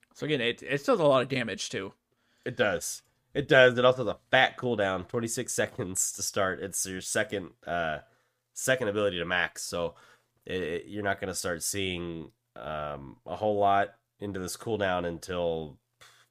So again, it it does a lot of damage too. It does. It does. It also has a fat cooldown, 26 seconds to start. It's your second uh second ability to max. So it, it, you're not gonna start seeing um a whole lot into this cooldown until